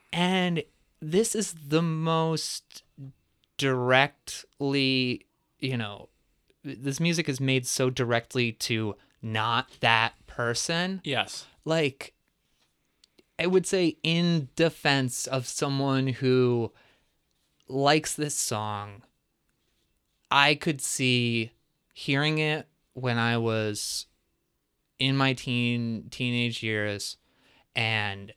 And this is the most directly you know this music is made so directly to not that person yes like i would say in defense of someone who likes this song i could see hearing it when i was in my teen teenage years and